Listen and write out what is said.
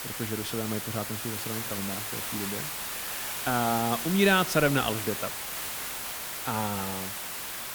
protože Rusové mají pořád ten svůj zastraný kalendář tady v té době, uh, umírá carevna Alžběta. A uh,